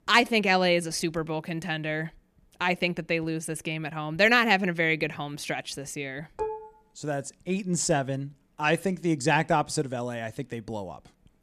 i think la is a super bowl contender i think that they lose this game at home they're not having a very good home stretch this year so that's eight and seven i think the exact opposite of la i think they blow up